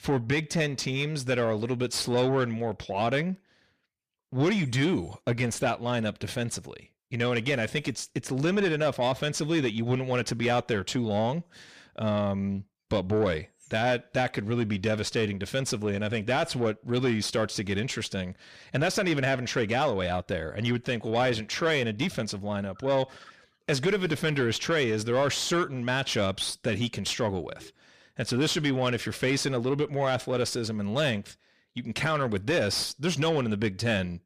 for big ten teams that are a little bit slower and more plodding what do you do against that lineup defensively you know and again i think it's it's limited enough offensively that you wouldn't want it to be out there too long um, but boy that that could really be devastating defensively, and I think that's what really starts to get interesting. And that's not even having Trey Galloway out there. And you would think, well, why isn't Trey in a defensive lineup? Well, as good of a defender as Trey is, there are certain matchups that he can struggle with. And so this would be one if you're facing a little bit more athleticism and length, you can counter with this. There's no one in the Big Ten